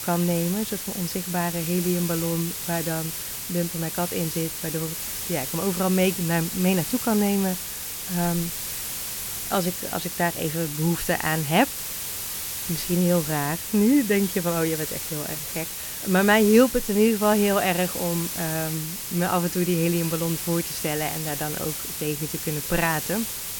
kan nemen. Een soort van onzichtbare heliumballon waar dan bumper mijn kat in zit, waardoor ja, ik hem overal mee, na, mee naartoe kan nemen. Um, als, ik, als ik daar even behoefte aan heb. Misschien heel raar nu. Denk je van oh, je bent echt heel erg gek. Maar mij hielp het in ieder geval heel erg om um, me af en toe die heliumballon voor te stellen en daar dan ook tegen te kunnen praten.